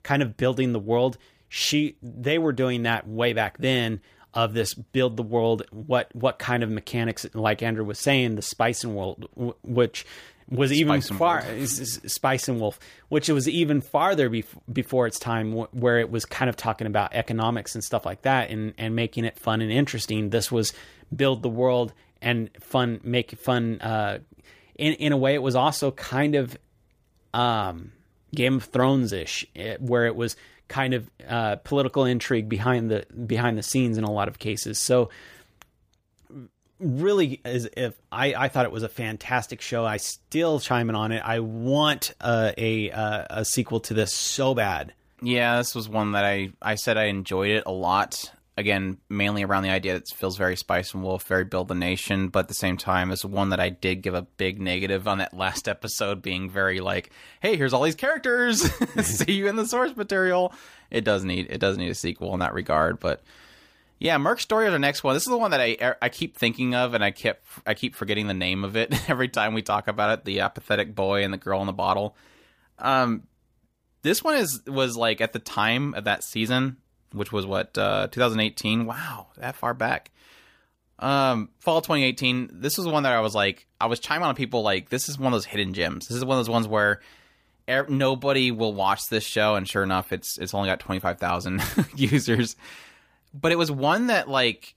kind of building the world. She, they were doing that way back then of this build the world. What what kind of mechanics? Like Andrew was saying, the Spice and, world, which spice far, and, world. Spice and Wolf, which was even far Spice and Wolf, which it was even farther bef- before its time, w- where it was kind of talking about economics and stuff like that, and and making it fun and interesting. This was build the world and fun, make fun. Uh, in in a way, it was also kind of um. Game of Thrones ish, where it was kind of uh, political intrigue behind the behind the scenes in a lot of cases. So, really, as if I, I thought it was a fantastic show. I still chime in on it. I want uh, a uh, a sequel to this so bad. Yeah, this was one that I, I said I enjoyed it a lot. Again, mainly around the idea that it feels very Spice and Wolf, very build the nation, but at the same time, it's one that I did give a big negative on that last episode, being very like, "Hey, here's all these characters. See you in the source material." It does need it does need a sequel in that regard, but yeah, Merc's story is our next one. This is the one that I, I keep thinking of, and I kept, I keep forgetting the name of it every time we talk about it. The apathetic boy and the girl in the bottle. Um, this one is was like at the time of that season. Which was what 2018? Uh, wow, that far back. Um, fall 2018. This was one that I was like, I was chiming on to people like, this is one of those hidden gems. This is one of those ones where er- nobody will watch this show, and sure enough, it's it's only got twenty five thousand users. But it was one that like